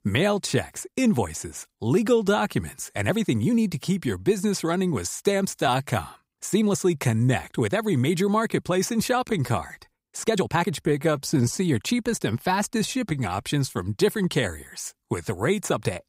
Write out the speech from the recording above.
Mail checks, invoices, legal documents, and everything you need to keep your business running with Stamps.com seamlessly connect with every major marketplace and shopping cart. Schedule package pickups and see your cheapest and fastest shipping options from different carriers with rates up to